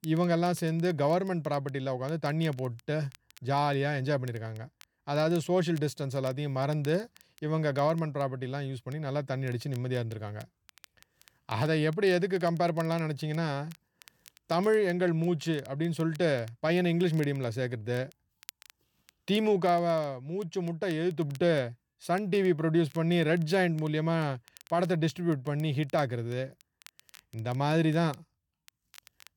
இவங்கெல்லாம் சேர்ந்து கவர்மெண்ட் ப்ராப்பர்ட்டியில் உட்காந்து தண்ணியை போட்டு ஜாலியாக என்ஜாய் பண்ணியிருக்காங்க அதாவது சோஷியல் டிஸ்டன்ஸ் எல்லாத்தையும் மறந்து இவங்க கவர்மெண்ட் ப்ராப்பர்ட்டிலாம் யூஸ் பண்ணி நல்லா தண்ணி அடித்து நிம்மதியாக இருந்திருக்காங்க அதை எப்படி எதுக்கு கம்பேர் பண்ணலான்னு நினச்சிங்கன்னா தமிழ் எங்கள் மூச்சு அப்படின்னு சொல்லிட்டு பையனை இங்கிலீஷ் மீடியமில் சேர்க்குறது திமுகவை மூச்சு முட்டை எழுத்து சன் டிவி ப்ரொடியூஸ் பண்ணி ரெட் ஜாயிண்ட் மூலியமாக படத்தை டிஸ்ட்ரிபியூட் பண்ணி ஹிட் ஆகிறது இந்த மாதிரி